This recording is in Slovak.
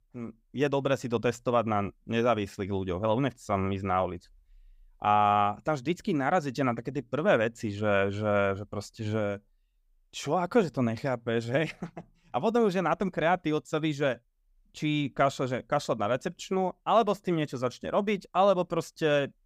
je dobré si to testovať na nezávislých ľuďoch, lebo nechce sa mi ísť na ulicu a tam vždycky narazíte na také tie prvé veci, že, že, že ako že čo, akože to nechápe, že? a potom už je na tom kreatý odcovi, že či kašľa, že kašľať na recepčnú, alebo s tým niečo začne robiť, alebo proste